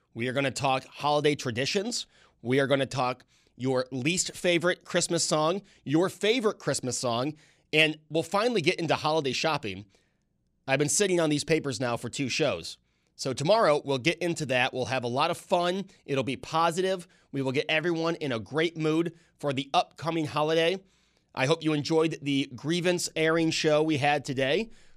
We are going to talk holiday traditions. We are going to talk your least favorite Christmas song, your favorite Christmas song, and we'll finally get into holiday shopping. I've been sitting on these papers now for two shows. So tomorrow, we'll get into that. We'll have a lot of fun. It'll be positive. We will get everyone in a great mood for the upcoming holiday. I hope you enjoyed the grievance airing show we had today.